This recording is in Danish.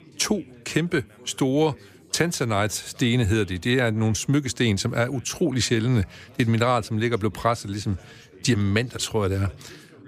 to kæmpe, store Tanzanite-stene, hedder det. det er nogle smykkesten, som er utrolig sjældne. Det er et mineral, som ligger og bliver presset ligesom diamanter, tror jeg, det er.